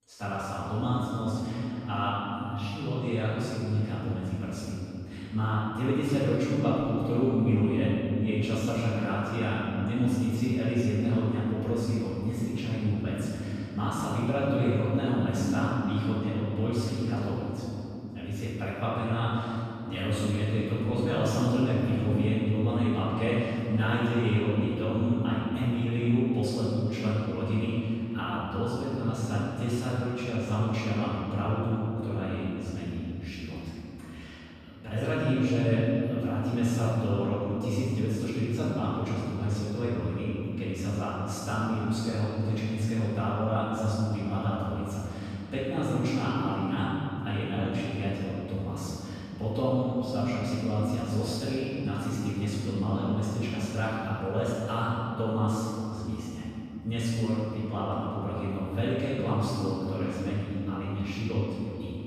stará sa o domácnosť a život je ako si uniká pomedzi prsty. Má 90-ročnú babku, ktorú miluje, jej čas sa však kráti a nemocnici Elis jedného dňa poprosí o nezvyčajnú vec. Má sa vybrať do jej rodného mesta východne od poľských Katovíc. Elis je prekvapená, nerozumie tejto prosbe ale samozrejme vyhovie milovanej babke, nájde jej rodný dom, aj Emíliu, poslednú členku rodiny a dozvedá sa 10-ročia zamlčiavanú pravdu, ktorá jej zmení život. Prezradím, že vrátime sa do roku 1942 počas druhej svetovej vojny, kedy sa za stanmi ruského utečeneckého tábora zasnúbi mladá dvojica, 15-ročná Alina a jej najlepší priateľ Tomas. Potom sa však situácia zostrí, nacisti vnesú do malého mestečka strach a bolesť a Tomas zmizne. Neskôr vypláva na povrch jedno veľké klamstvo, ktoré zmení Aline život i